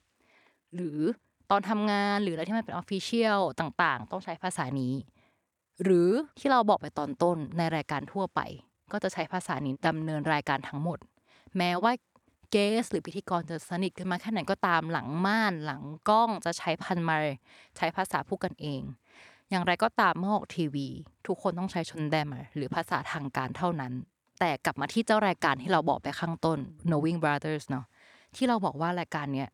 หรือตอนทางานหรืออะไรที่มันเป็นออฟฟิเชียลต่างๆต,ต,ต้องใช้ภาษานี้หรือที่เราบอกไปตอนตอน้นในรายการทั่วไปก็จะใช้ภาษานินดําเนินรายการทั้งหมดแม้ว่าเกสหรือพิธีกรจะสนิทกันมาแค่ไหนก็ตามหลังม่านหลังกล้องจะใช้พันมาใช้ภาษาพูดก,กันเองอย่างไรก็ตามเมื่อออกทีวีทุกคนต้องใช้ชนแดมหรือภาษาทางการเท่านั้นแต่กลับมาที่เจ้ารายการที่เราบอกไปข้างตน้น Knowing Brothers เนาะที่เราบอกว่ารายการนี้